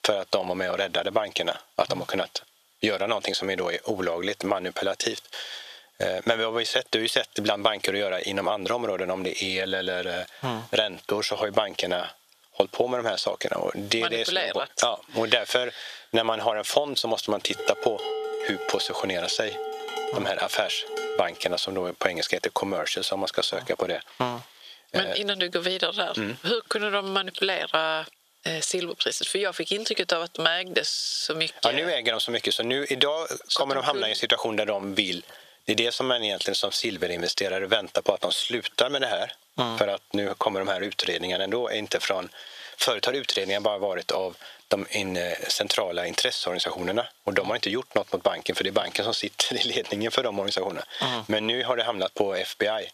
för att de var med och räddade bankerna? Att de har kunnat mm. göra någonting som då är olagligt, manipulativt? Men vi har ju sett, du har ju sett bland banker att göra inom andra områden, om det är el eller mm. räntor, så har ju bankerna hållit på med de här sakerna. Och det, Manipulerat. Det är som, ja, och därför, när man har en fond så måste man titta på hur positionerar sig mm. de här affärsbankerna som då på engelska heter commercial om man ska söka mm. på det. Mm. Men innan du går vidare där, mm. hur kunde de manipulera silverpriset? För jag fick intrycket av att de ägde så mycket. Ja, nu äger de så mycket så nu idag kommer de, de hamna full... i en situation där de vill det är det som man egentligen som silverinvesterare väntar på, att de slutar med det här. Mm. För att nu kommer de här utredningarna ändå, inte från... Förut har utredningarna bara varit av de in, centrala intresseorganisationerna och de har inte gjort något mot banken, för det är banken som sitter i ledningen för de organisationerna. Mm. Men nu har det hamnat på FBI.